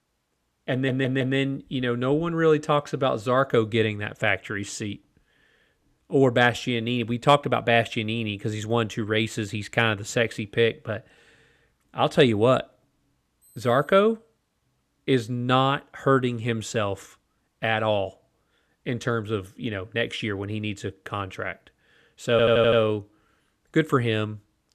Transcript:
and then you know no one really talks about Zarco getting that factory seat or Bastianini. We talked about Bastianini cuz he's won two races, he's kind of the sexy pick, but I'll tell you what. Zarco is not hurting himself at all in terms of, you know, next year when he needs a contract. So, good for him,